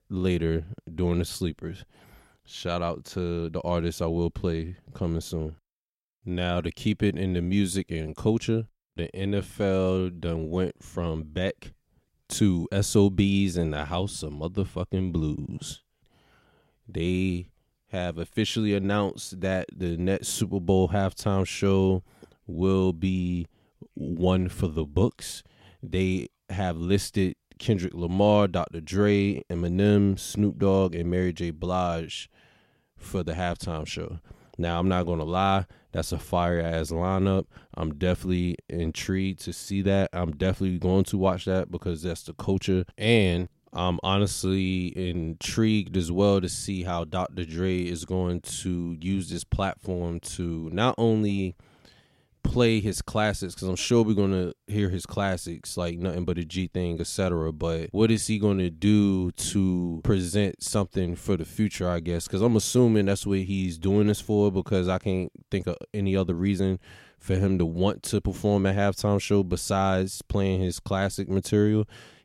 later. Doing the sleepers, shout out to the artists. I will play coming soon. Now to keep it in the music and culture, the NFL done went from Beck to S.O.B.s in the house of motherfucking blues. They have officially announced that the next Super Bowl halftime show will be one for the books. They have listed. Kendrick Lamar, Dr. Dre, Eminem, Snoop Dogg, and Mary J. Blige for the halftime show. Now, I'm not going to lie, that's a fire ass lineup. I'm definitely intrigued to see that. I'm definitely going to watch that because that's the culture. And I'm honestly intrigued as well to see how Dr. Dre is going to use this platform to not only play his classics because i'm sure we're gonna hear his classics like nothing but a g thing etc but what is he gonna do to present something for the future i guess because i'm assuming that's what he's doing this for because i can't think of any other reason for him to want to perform a halftime show besides playing his classic material